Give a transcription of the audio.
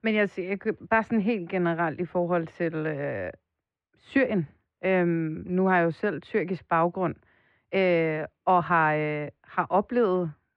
Men jeg siger bare sådan helt generelt i forhold til øh, Syrien. Øh, nu har jeg jo selv tyrkisk baggrund, øh, og har øh, har oplevet